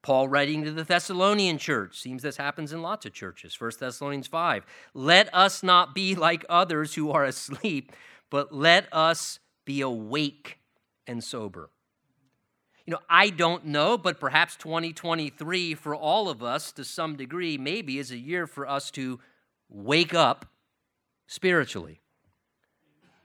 Paul writing to the Thessalonian church, seems this happens in lots of churches. 1 Thessalonians 5, let us not be like others who are asleep, but let us be awake and sober. You know, I don't know, but perhaps 2023 for all of us to some degree, maybe is a year for us to. Wake up spiritually.